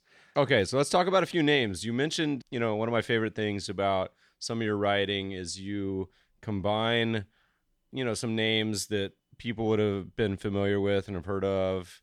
okay so let's talk about a few names you mentioned you know one of my favorite things about some of your writing is you combine you know some names that people would have been familiar with and have heard of